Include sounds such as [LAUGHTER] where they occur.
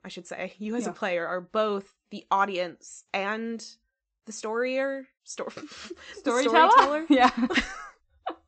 i should say you as yeah. a player are both the audience and the story sto- story-teller? [LAUGHS] [THE] storyteller yeah [LAUGHS]